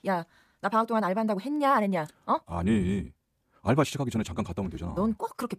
방학 동안 알바한다고 했냐 안 했냐 어? 아니 알바 시작하기 전에 잠깐 갔다 오면 되잖아 넌꼭 그렇게